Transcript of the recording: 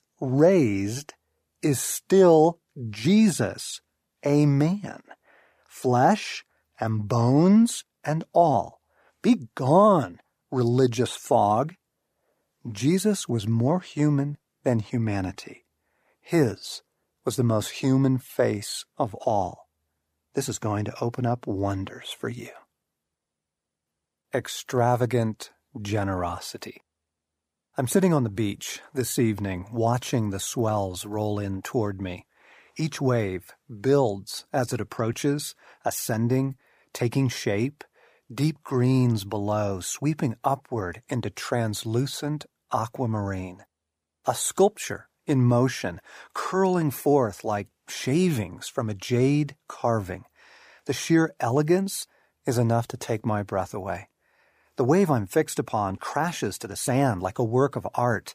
raised is still Jesus, a man. Flesh and bones and all. Be gone, religious fog. Jesus was more human than humanity. His was the most human face of all. This is going to open up wonders for you. Extravagant generosity. I'm sitting on the beach this evening, watching the swells roll in toward me. Each wave builds as it approaches, ascending, taking shape, deep greens below sweeping upward into translucent aquamarine. A sculpture in motion, curling forth like shavings from a jade carving. The sheer elegance is enough to take my breath away. The wave I'm fixed upon crashes to the sand like a work of art,